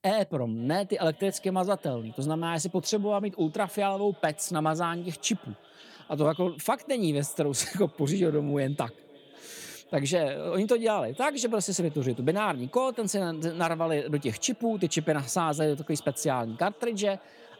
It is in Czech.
EPROM, ne ty elektricky mazatelný. To znamená, že si potřeboval mít ultrafialovou pec na mazání těch čipů. A to jako fakt není věc, kterou se jako pořídil domů jen tak. Takže oni to dělali tak, že prostě si vytvořili tu binární kód, ten si narvali do těch čipů, ty čipy nasázely do takové speciální kartridže,